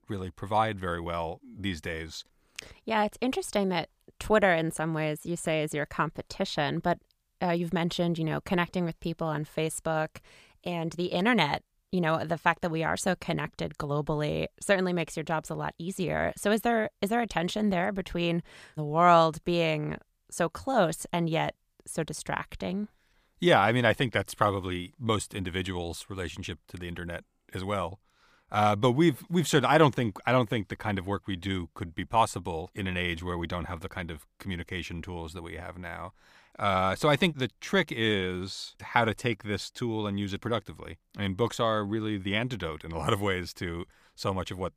really provide very well these days. Yeah, it's interesting that. Twitter in some ways you say is your competition but uh, you've mentioned you know connecting with people on Facebook and the internet you know the fact that we are so connected globally certainly makes your job's a lot easier so is there is there a tension there between the world being so close and yet so distracting yeah i mean i think that's probably most individuals relationship to the internet as well uh, but we've we've sort I don't think I don't think the kind of work we do could be possible in an age where we don't have the kind of communication tools that we have now. Uh, so I think the trick is how to take this tool and use it productively. I and mean, books are really the antidote in a lot of ways to so much of what